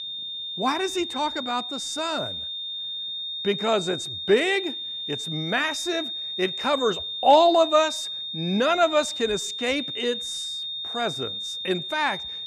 Why does he talk about the sun? Because it's big, it's massive it covers all of us none of us can escape its presence in fact